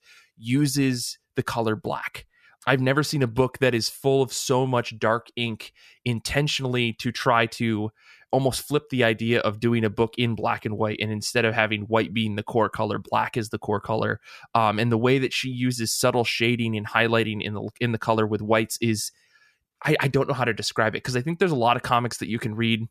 uses the color black. I've never seen a book that is full of so much dark ink intentionally to try to. Almost flipped the idea of doing a book in black and white, and instead of having white being the core color, black is the core color. Um, and the way that she uses subtle shading and highlighting in the in the color with whites is, I, I don't know how to describe it because I think there's a lot of comics that you can read